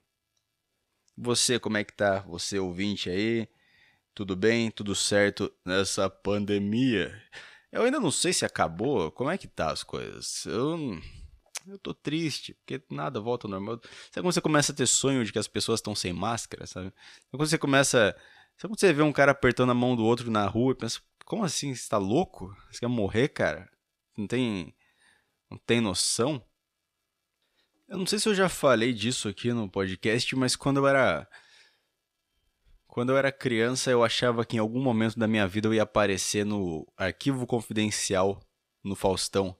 Você, como é que tá? Você ouvinte aí? Tudo bem? Tudo certo nessa pandemia? Eu ainda não sei se acabou. Como é que tá as coisas? Eu, eu tô triste, porque nada, volta ao normal. Sabe é quando você começa a ter sonho de que as pessoas estão sem máscara, sabe? Sabe é quando você começa. Sabe é quando você vê um cara apertando a mão do outro na rua e pensa, como assim? Você tá louco? Você quer morrer, cara? Não tem. Não tem noção? Eu não sei se eu já falei disso aqui no podcast, mas quando eu era quando eu era criança, eu achava que em algum momento da minha vida eu ia aparecer no arquivo confidencial no Faustão